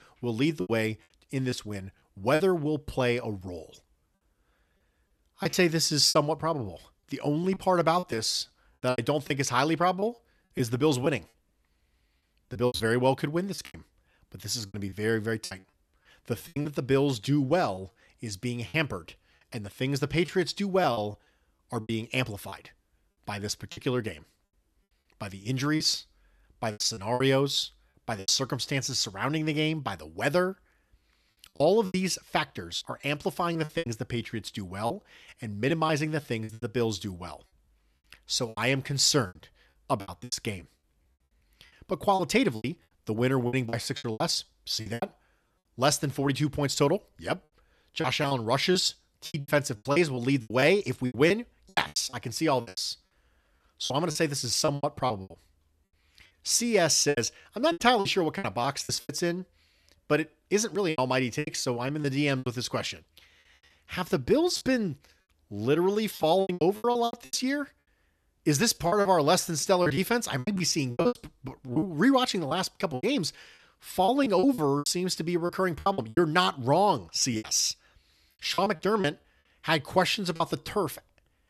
will lead the way in this win. Weather will play a role. I'd say this is somewhat probable. The only part about this that I don't think is highly probable is the Bills winning. The Bills very well could win this game. But this is going to be very, very tight. The thing that the Bills do well is being hampered, and the things the Patriots do well are being amplified by this particular game. By the injuries, by the scenarios, by the circumstances surrounding the game, by the weather. All of these factors are amplifying the things the Patriots do well and minimizing the things that the Bills do well. So I am concerned about this game. But qualitatively, the winner winning by six or less? See that? Less than 42 points total? Yep. Josh Allen rushes. Key defensive plays will lead the way if we win. Yes, I can see all this. So I'm going to say this is somewhat probable. CS says I'm not entirely sure what kind of box this fits in, but it isn't really an almighty take. So I'm in the DMs with this question Have the Bills been literally falling over a lot this year? Is this part of our less than stellar defense? I might be seeing ghosts, but rewatching the last couple games, falling over seems to be a recurring problem. You're not wrong, CS. Sean McDermott had questions about the turf